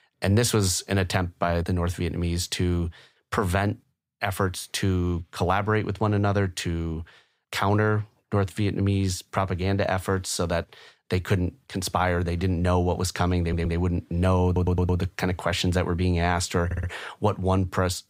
And this was an attempt by the North Vietnamese to prevent efforts to collaborate with one another, to counter North Vietnamese propaganda efforts so that they couldn't conspire. They didn't know what was coming. They wouldn't know the kind of questions that were being asked or what one, pres-